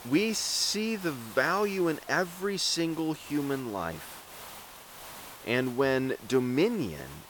We see the value in every single human life. And when dominion